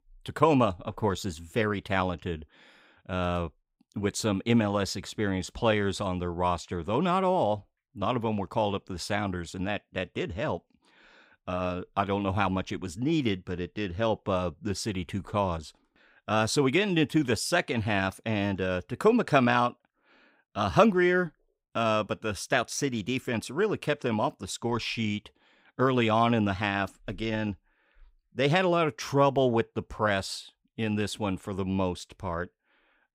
Tacoma, of course, is very talented uh, with some MLS experienced players on their roster, though not all. A lot of them were called up to the sounders and that, that did help uh, i don't know how much it was needed but it did help uh, the city to cause uh, so we get into the second half and uh, tacoma come out uh, hungrier uh, but the stout city defense really kept them off the score sheet early on in the half again they had a lot of trouble with the press in this one for the most part